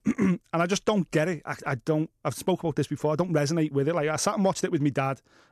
and I just don't get it. I, I don't. I've spoken about this before. I don't resonate with it. Like I sat and watched it with my dad.